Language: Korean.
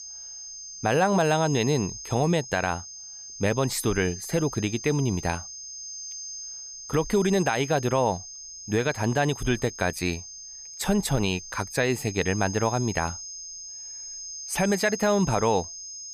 말랑말랑한 뇌는 경험에 따라 매번 지도를 새로 그리기 때문입니다. 그렇게 우리는 나이가 들어 뇌가 단단히 굳을 때까지 천천히 각자의 세계를 만들어 갑니다. 삶의 짜릿함은 바로